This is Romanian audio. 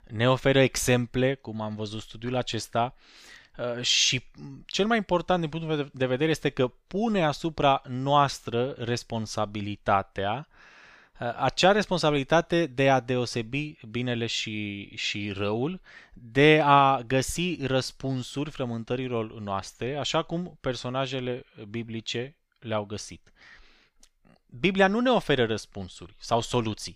ne oferă exemple, cum am văzut studiul acesta, și cel mai important din punctul de vedere este că pune asupra noastră responsabilitatea acea responsabilitate de a deosebi binele și, și răul, de a găsi răspunsuri frământărilor noastre, așa cum personajele biblice le-au găsit. Biblia nu ne oferă răspunsuri sau